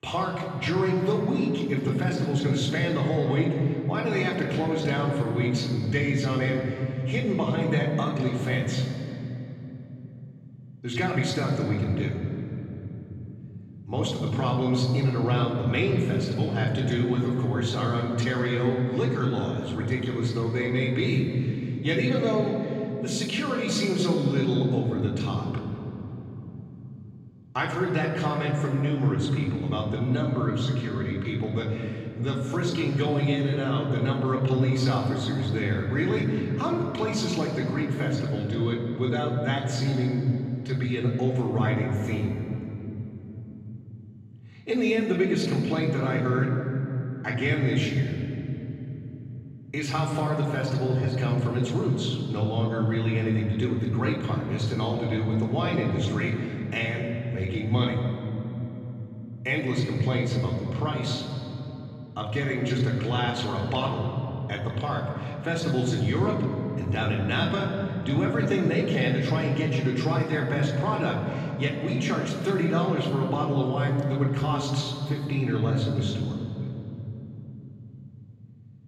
park during the week? If the festival is going to span the whole week, why do they have to close down for weeks and days on end hidden behind that ugly fence? There's got to be stuff that we can do. Most of the problems in and around the main festival have to do with, of course, our Ontario liquor laws, ridiculous though they may be. Yet, even though the security seems a little over the top, I've heard that comment from numerous people about the number of security people, the, the frisking going in and out, the number of police officers there. Really? How do places like the Greek Festival do it without that seeming to be an overriding theme? In the end, the biggest complaint that I heard again this year is how far the festival has come from its roots no longer really anything to do with the grape harvest and all to do with the wine industry and making money. endless complaints about the price of getting just a glass or a bottle at the park festivals in europe and down in napa do everything they can to try and get you to try their best product yet we charge thirty dollars for a bottle of wine that would cost fifteen or less in the store.